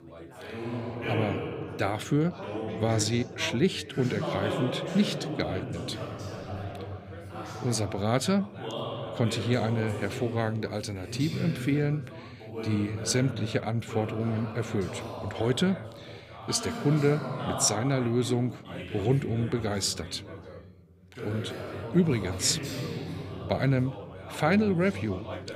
Aber dafür war sie schlicht und ergreifend nicht geeignet. Unser Berater konnte hier eine hervorragende Alternative empfehlen, die sämtliche Anforderungen erfüllt. Und heute ist der Kunde mit seiner Lösung rundum begeistert. Und Übrigens bei einem final review